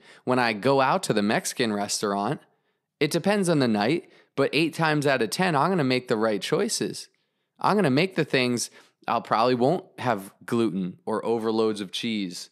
when I go out to the Mexican restaurant, it depends on the night, but eight times out of 10, I'm gonna make the right choices. I'm gonna make the things I'll probably won't have gluten or overloads of cheese